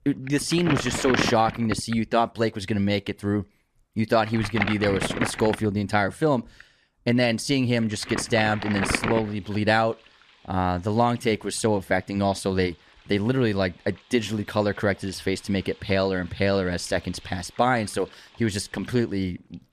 the scene was just so shocking to see you thought Blake was gonna make it through you thought he was gonna be there with, with Schofield the entire film and then seeing him just get stabbed and then slowly bleed out uh, the long take was so affecting also they they literally like I digitally color corrected his face to make it paler and paler as seconds passed by and so he was just completely